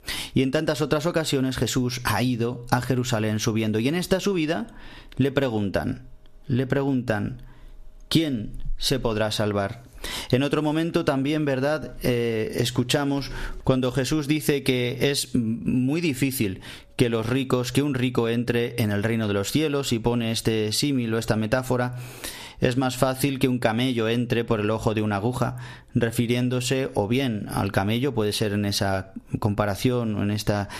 Y en tantas otras ocasiones Jesús ha ido a Jerusalén subiendo. Y en esta subida le preguntan, le preguntan, ¿quién se podrá salvar? En otro momento, también, ¿verdad?, Eh, escuchamos cuando Jesús dice que es muy difícil que los ricos, que un rico entre en el reino de los cielos, y pone este símil o esta metáfora: es más fácil que un camello entre por el ojo de una aguja, refiriéndose o bien al camello, puede ser en esa comparación o en eh,